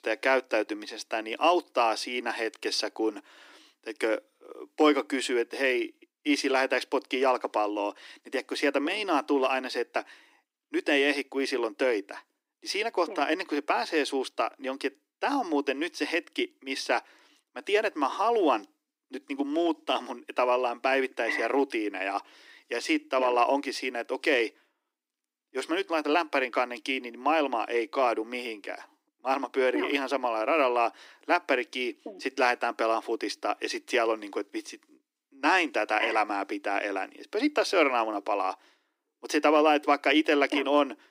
ja käyttäytymisestä, niin auttaa siinä hetkessä, kun teidätkö, poika kysyy, että hei, isi, lähetäkö potkiin jalkapalloa. Niin teidätkö, sieltä meinaa tulla aina se, että nyt ei ehdi, kun isillä on töitä. Ja siinä kohtaa, mm. ennen kuin se pääsee suusta, niin onkin tämä on muuten nyt se hetki, missä mä tiedän, että mä haluan nyt niin kuin muuttaa mun tavallaan päivittäisiä rutiineja. Ja sitten tavallaan onkin siinä, että okei. Jos mä nyt laitan kannen kiinni, niin maailma ei kaadu mihinkään. Maailma pyörii no. ihan samalla radalla läppärikiin, no. sitten lähdetään pelaamaan futista, ja sitten siellä on niin kuin, vitsi, näin tätä no. elämää pitää elää. Ja sitten taas seuraavana aamuna palaa. Mutta se tavallaan, että vaikka itselläkin no. on